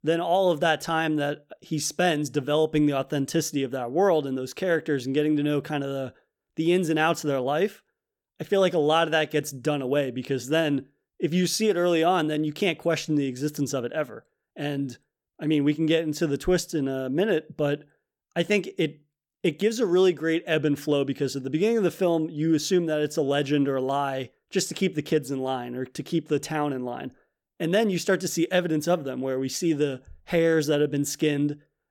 then all of that time that he spends developing the authenticity of that world and those characters and getting to know kind of the the ins and outs of their life I feel like a lot of that gets done away because then if you see it early on then you can't question the existence of it ever and I mean we can get into the twist in a minute but I think it it gives a really great ebb and flow because at the beginning of the film, you assume that it's a legend or a lie just to keep the kids in line or to keep the town in line. And then you start to see evidence of them where we see the hairs that have been skinned